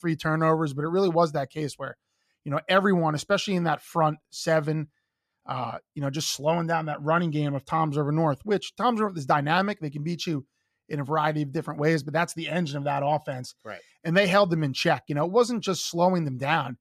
turnovers, but it really was that case where, you know, everyone, especially in that front seven, uh, you know, just slowing down that running game of Tom's over North, which Tom's River is dynamic. They can beat you in a variety of different ways, but that's the engine of that offense. Right. And they held them in check. You know, it wasn't just slowing them down.